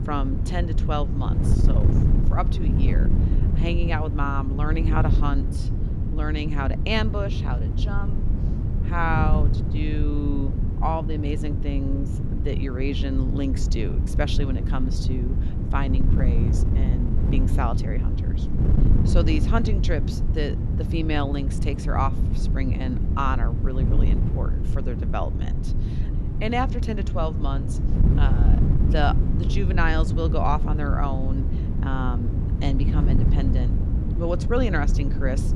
from 10 to 12 months. So for up to a year, hanging out with mom, learning how to hunt, learning how to ambush, how to jump, how to do all the amazing things that Eurasian lynx do, especially when it comes to finding praise and being solitary hunters. So these hunting trips that the female lynx takes her offspring in on are really, really important for their development. And after 10 to 12 months, uh, the, the juveniles will go off on their own um, and become independent but what's really interesting chris